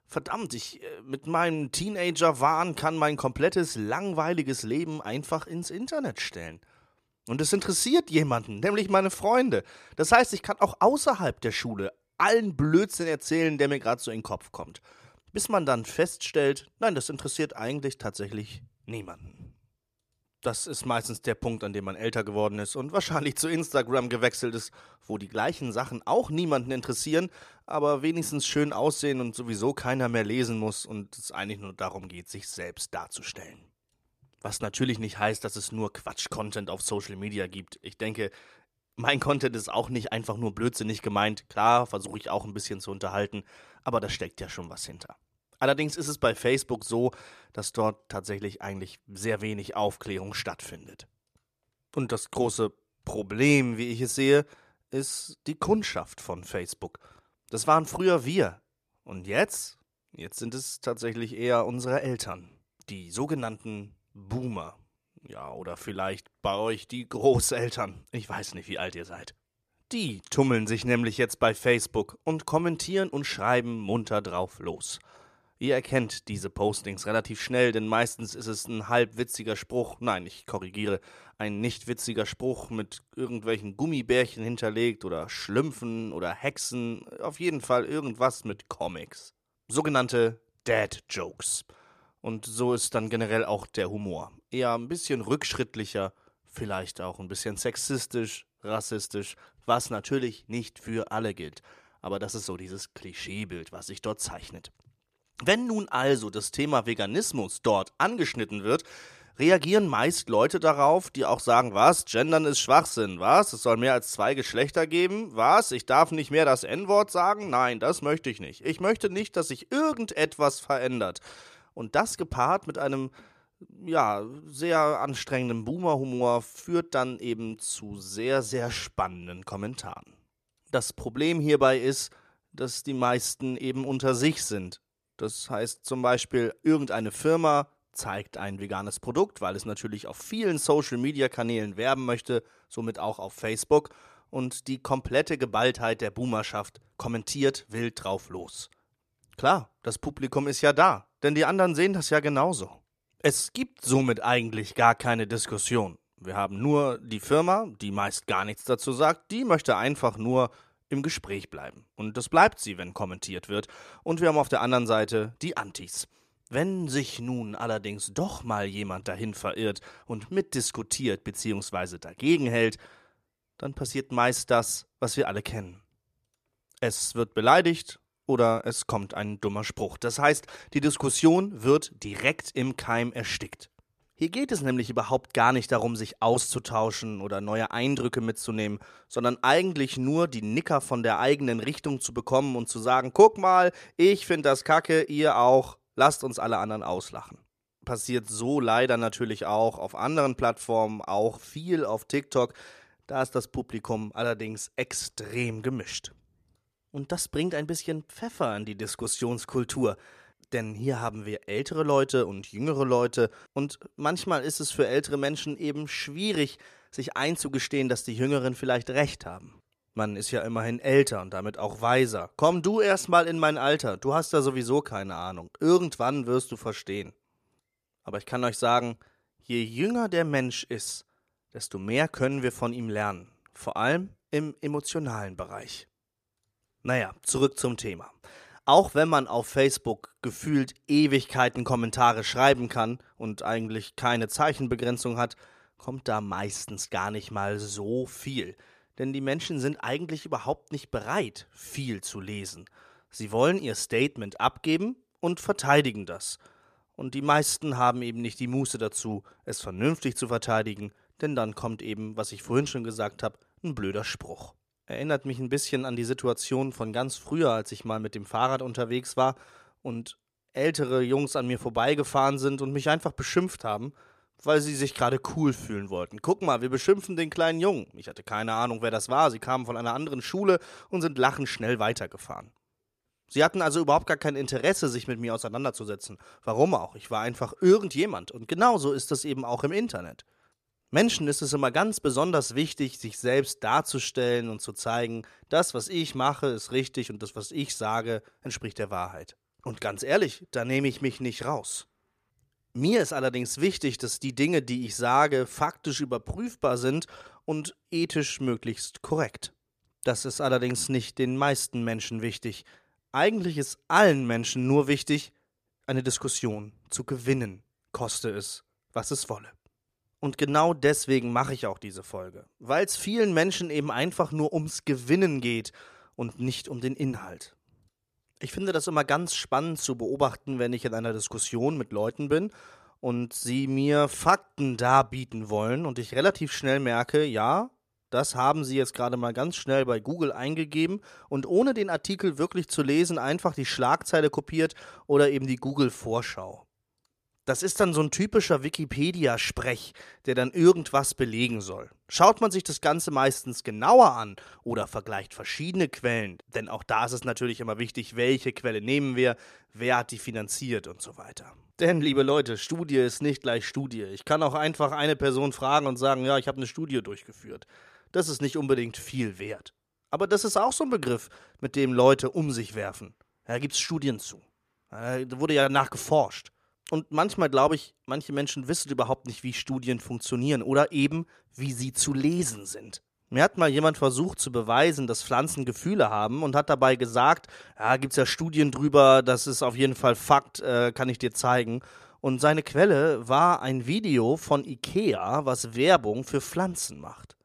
verdammt, ich mit meinem Teenager-Wahn kann mein komplettes langweiliges Leben einfach ins Internet stellen. Und es interessiert jemanden, nämlich meine Freunde. Das heißt, ich kann auch außerhalb der Schule allen Blödsinn erzählen, der mir gerade so in den Kopf kommt. Bis man dann feststellt, nein, das interessiert eigentlich tatsächlich niemanden. Das ist meistens der Punkt, an dem man älter geworden ist und wahrscheinlich zu Instagram gewechselt ist, wo die gleichen Sachen auch niemanden interessieren, aber wenigstens schön aussehen und sowieso keiner mehr lesen muss und es eigentlich nur darum geht, sich selbst darzustellen. Was natürlich nicht heißt, dass es nur Quatsch-Content auf Social Media gibt. Ich denke, mein Content ist auch nicht einfach nur blödsinnig gemeint. Klar, versuche ich auch ein bisschen zu unterhalten, aber da steckt ja schon was hinter. Allerdings ist es bei Facebook so, dass dort tatsächlich eigentlich sehr wenig Aufklärung stattfindet. Und das große Problem, wie ich es sehe, ist die Kundschaft von Facebook. Das waren früher wir. Und jetzt? Jetzt sind es tatsächlich eher unsere Eltern, die sogenannten Boomer. Ja, oder vielleicht bei euch die Großeltern. Ich weiß nicht, wie alt ihr seid. Die tummeln sich nämlich jetzt bei Facebook und kommentieren und schreiben munter drauf los. Ihr erkennt diese Postings relativ schnell, denn meistens ist es ein halbwitziger Spruch, nein, ich korrigiere, ein nicht witziger Spruch mit irgendwelchen Gummibärchen hinterlegt oder Schlümpfen oder Hexen. Auf jeden Fall irgendwas mit Comics. Sogenannte dad jokes Und so ist dann generell auch der Humor. Ja, ein bisschen rückschrittlicher, vielleicht auch ein bisschen sexistisch, rassistisch, was natürlich nicht für alle gilt. Aber das ist so dieses Klischeebild, was sich dort zeichnet. Wenn nun also das Thema Veganismus dort angeschnitten wird, reagieren meist Leute darauf, die auch sagen, was, Gendern ist Schwachsinn, was, es soll mehr als zwei Geschlechter geben, was, ich darf nicht mehr das N-Wort sagen, nein, das möchte ich nicht. Ich möchte nicht, dass sich irgendetwas verändert. Und das gepaart mit einem ja, sehr anstrengendem Boomer-Humor führt dann eben zu sehr, sehr spannenden Kommentaren. Das Problem hierbei ist, dass die meisten eben unter sich sind. Das heißt zum Beispiel, irgendeine Firma zeigt ein veganes Produkt, weil es natürlich auf vielen Social-Media-Kanälen werben möchte, somit auch auf Facebook, und die komplette Geballtheit der Boomerschaft kommentiert wild drauf los. Klar, das Publikum ist ja da, denn die anderen sehen das ja genauso. Es gibt somit eigentlich gar keine Diskussion. Wir haben nur die Firma, die meist gar nichts dazu sagt. Die möchte einfach nur im Gespräch bleiben. Und das bleibt sie, wenn kommentiert wird. Und wir haben auf der anderen Seite die Antis. Wenn sich nun allerdings doch mal jemand dahin verirrt und mitdiskutiert bzw. dagegen hält, dann passiert meist das, was wir alle kennen: Es wird beleidigt. Oder es kommt ein dummer Spruch. Das heißt, die Diskussion wird direkt im Keim erstickt. Hier geht es nämlich überhaupt gar nicht darum, sich auszutauschen oder neue Eindrücke mitzunehmen, sondern eigentlich nur die Nicker von der eigenen Richtung zu bekommen und zu sagen: Guck mal, ich finde das kacke, ihr auch, lasst uns alle anderen auslachen. Passiert so leider natürlich auch auf anderen Plattformen, auch viel auf TikTok. Da ist das Publikum allerdings extrem gemischt. Und das bringt ein bisschen Pfeffer in die Diskussionskultur. Denn hier haben wir ältere Leute und jüngere Leute. Und manchmal ist es für ältere Menschen eben schwierig, sich einzugestehen, dass die Jüngeren vielleicht recht haben. Man ist ja immerhin älter und damit auch weiser. Komm du erst mal in mein Alter. Du hast da sowieso keine Ahnung. Irgendwann wirst du verstehen. Aber ich kann euch sagen: je jünger der Mensch ist, desto mehr können wir von ihm lernen. Vor allem im emotionalen Bereich. Naja, zurück zum Thema. Auch wenn man auf Facebook gefühlt ewigkeiten Kommentare schreiben kann und eigentlich keine Zeichenbegrenzung hat, kommt da meistens gar nicht mal so viel. Denn die Menschen sind eigentlich überhaupt nicht bereit, viel zu lesen. Sie wollen ihr Statement abgeben und verteidigen das. Und die meisten haben eben nicht die Muße dazu, es vernünftig zu verteidigen, denn dann kommt eben, was ich vorhin schon gesagt habe, ein blöder Spruch. Erinnert mich ein bisschen an die Situation von ganz früher, als ich mal mit dem Fahrrad unterwegs war und ältere Jungs an mir vorbeigefahren sind und mich einfach beschimpft haben, weil sie sich gerade cool fühlen wollten. Guck mal, wir beschimpfen den kleinen Jungen. Ich hatte keine Ahnung, wer das war. Sie kamen von einer anderen Schule und sind lachend schnell weitergefahren. Sie hatten also überhaupt gar kein Interesse, sich mit mir auseinanderzusetzen. Warum auch? Ich war einfach irgendjemand. Und genauso ist das eben auch im Internet. Menschen ist es immer ganz besonders wichtig, sich selbst darzustellen und zu zeigen, das, was ich mache, ist richtig und das, was ich sage, entspricht der Wahrheit. Und ganz ehrlich, da nehme ich mich nicht raus. Mir ist allerdings wichtig, dass die Dinge, die ich sage, faktisch überprüfbar sind und ethisch möglichst korrekt. Das ist allerdings nicht den meisten Menschen wichtig. Eigentlich ist allen Menschen nur wichtig, eine Diskussion zu gewinnen, koste es, was es wolle. Und genau deswegen mache ich auch diese Folge, weil es vielen Menschen eben einfach nur ums Gewinnen geht und nicht um den Inhalt. Ich finde das immer ganz spannend zu beobachten, wenn ich in einer Diskussion mit Leuten bin und sie mir Fakten darbieten wollen und ich relativ schnell merke, ja, das haben sie jetzt gerade mal ganz schnell bei Google eingegeben und ohne den Artikel wirklich zu lesen, einfach die Schlagzeile kopiert oder eben die Google-Vorschau. Das ist dann so ein typischer Wikipedia-Sprech, der dann irgendwas belegen soll. Schaut man sich das Ganze meistens genauer an oder vergleicht verschiedene Quellen, denn auch da ist es natürlich immer wichtig, welche Quelle nehmen wir, wer hat die finanziert und so weiter. Denn, liebe Leute, Studie ist nicht gleich Studie. Ich kann auch einfach eine Person fragen und sagen, ja, ich habe eine Studie durchgeführt. Das ist nicht unbedingt viel wert. Aber das ist auch so ein Begriff, mit dem Leute um sich werfen. Da gibt es Studien zu. Da wurde ja nachgeforscht. Und manchmal glaube ich, manche Menschen wissen überhaupt nicht, wie Studien funktionieren oder eben wie sie zu lesen sind. Mir hat mal jemand versucht zu beweisen, dass Pflanzen Gefühle haben und hat dabei gesagt, ja, gibt es ja Studien drüber, das ist auf jeden Fall Fakt, äh, kann ich dir zeigen. Und seine Quelle war ein Video von IKEA, was Werbung für Pflanzen macht.